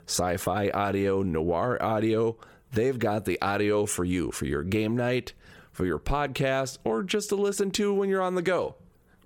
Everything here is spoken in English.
sci fi audio, noir audio, they've got the audio for you for your game night, for your podcast, or just to listen to when you're on the go.